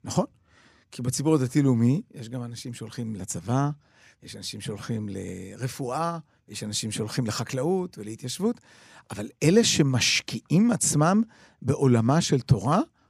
נכון? כי בציבור הדתי-לאומי יש גם אנשים שהולכים לצבא, יש אנשים שהולכים לרפואה, יש אנשים שהולכים לחקלאות ולהתיישבות, אבל אלה שמשקיעים עצמם בעולמה של תורה